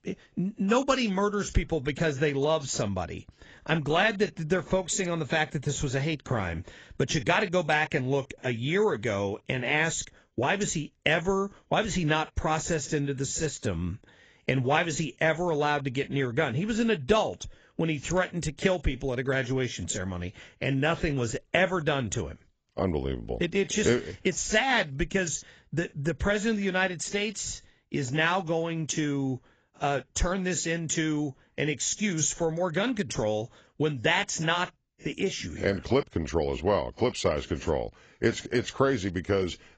nobody murders people because they love somebody. I'm glad that they're focusing on the fact that this was a hate crime, but you got to go back and look a year ago and ask why was he ever, why was he not processed into the system and why was he ever allowed to get near a gun? He was an adult when he threatened to kill people at a graduation ceremony and nothing was ever done to him. Unbelievable! It just—it's it, sad because the the president of the United States is now going to uh, turn this into an excuse for more gun control when that's not the issue here and clip control as well, clip size control. It's—it's it's crazy because